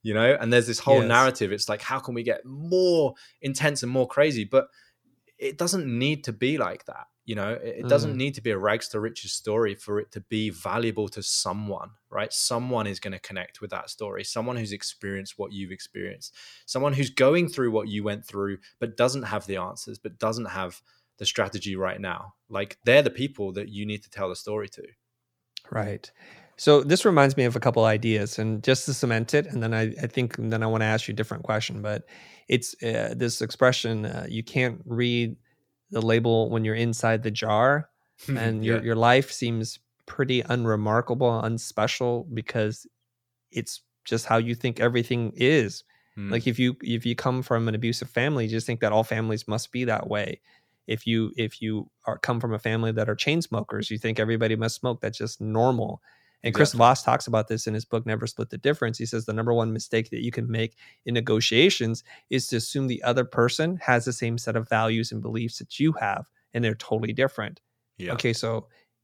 you know, and there's this whole yes. narrative it's like how can we get more intense and more crazy but it doesn't need to be like that. You know, it, it mm. doesn't need to be a rags to riches story for it to be valuable to someone, right? Someone is going to connect with that story. Someone who's experienced what you've experienced. Someone who's going through what you went through but doesn't have the answers, but doesn't have the strategy right now. Like they're the people that you need to tell the story to. Right. So this reminds me of a couple of ideas, and just to cement it, and then I, I think and then I want to ask you a different question. But it's uh, this expression: uh, you can't read the label when you're inside the jar, mm-hmm. and your yeah. your life seems pretty unremarkable, unspecial because it's just how you think everything is. Mm. Like if you if you come from an abusive family, you just think that all families must be that way. If you if you are come from a family that are chain smokers, you think everybody must smoke. That's just normal. And Chris exactly. Voss talks about this in his book Never Split the Difference. He says the number one mistake that you can make in negotiations is to assume the other person has the same set of values and beliefs that you have and they're totally different. Yeah. Okay, so